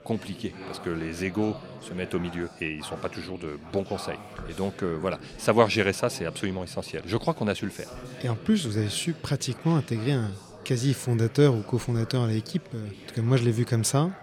compliqués parce que les ég- se mettent au milieu et ils sont pas toujours de bons conseils et donc euh, voilà savoir gérer ça c'est absolument essentiel je crois qu'on a su le faire et en plus vous avez su pratiquement intégrer un Quasi fondateur ou cofondateur à l'équipe. En tout cas, moi, je l'ai vu comme ça.